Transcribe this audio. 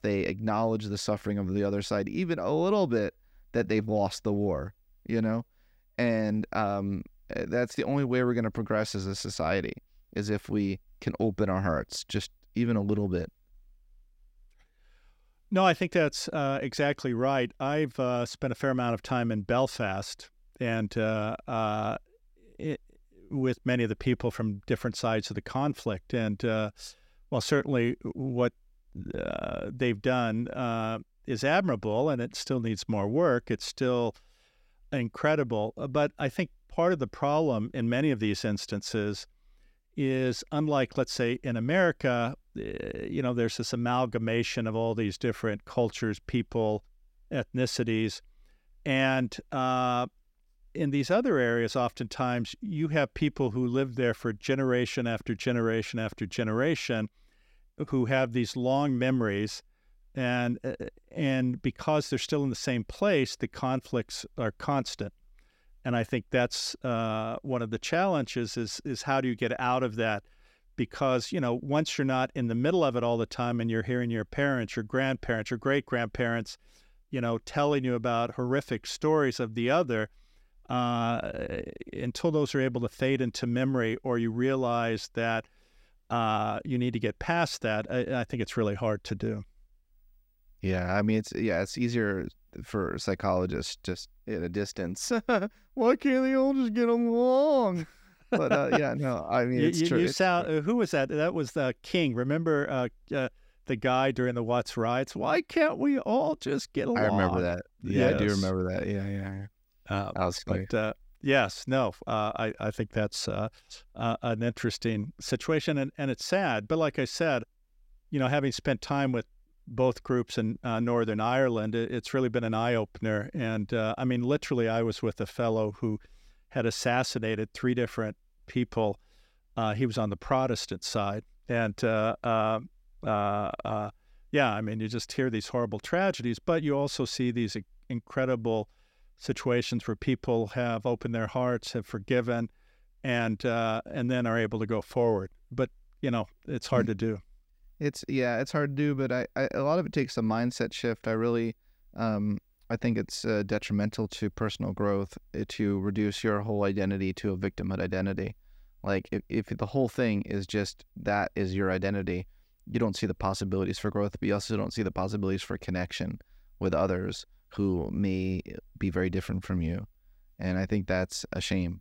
they acknowledge the suffering of the other side, even a little bit, that they've lost the war you know, and um, that's the only way we're gonna progress as a society is if we can open our hearts just even a little bit. No, I think that's uh, exactly right. I've uh, spent a fair amount of time in Belfast and uh, uh, it, with many of the people from different sides of the conflict. And uh, well, certainly what uh, they've done uh, is admirable and it still needs more work. It's still, incredible but i think part of the problem in many of these instances is unlike let's say in america you know there's this amalgamation of all these different cultures people ethnicities and uh, in these other areas oftentimes you have people who live there for generation after generation after generation who have these long memories and and because they're still in the same place, the conflicts are constant. And I think that's uh, one of the challenges is, is how do you get out of that? Because you know, once you're not in the middle of it all the time and you're hearing your parents, your grandparents, your great grandparents you know telling you about horrific stories of the other, uh, until those are able to fade into memory or you realize that uh, you need to get past that, I, I think it's really hard to do. Yeah, I mean it's yeah, it's easier for psychologists just in a distance. Why can't they all just get along? but uh, yeah, no, I mean you, it's you true. You sound, who was that? That was the king. Remember uh, uh, the guy during the Watts riots. Why can't we all just get along? I remember that. Yes. Yeah, I do remember that. Yeah, yeah. yeah. Um, but, uh Yes. No. Uh, I I think that's uh, uh, an interesting situation, and, and it's sad. But like I said, you know, having spent time with. Both groups in uh, Northern Ireland—it's it, really been an eye opener. And uh, I mean, literally, I was with a fellow who had assassinated three different people. Uh, he was on the Protestant side, and uh, uh, uh, uh, yeah, I mean, you just hear these horrible tragedies, but you also see these incredible situations where people have opened their hearts, have forgiven, and uh, and then are able to go forward. But you know, it's hard mm-hmm. to do. It's, yeah, it's hard to do, but I, I, a lot of it takes a mindset shift. I really um, I think it's uh, detrimental to personal growth uh, to reduce your whole identity to a victimhood identity. Like, if, if the whole thing is just that is your identity, you don't see the possibilities for growth, but you also don't see the possibilities for connection with others who may be very different from you. And I think that's a shame.